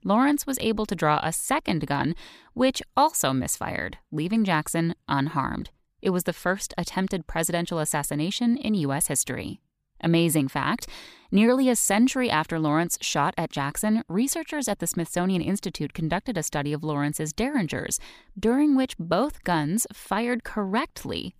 Lawrence was able to draw a second gun, which also misfired, leaving Jackson unharmed. It was the first attempted presidential assassination in U.S. history. Amazing fact nearly a century after Lawrence shot at Jackson, researchers at the Smithsonian Institute conducted a study of Lawrence's derringers, during which both guns fired correctly